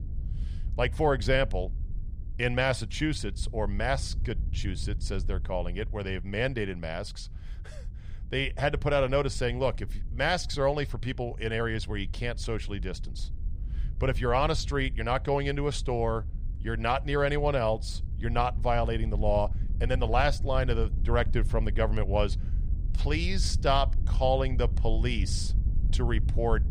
Like, for example, in Massachusetts or Massachusetts, as they're calling it, where they have mandated masks. They had to put out a notice saying, look, if masks are only for people in areas where you can't socially distance. But if you're on a street, you're not going into a store, you're not near anyone else, you're not violating the law. And then the last line of the directive from the government was please stop calling the police to report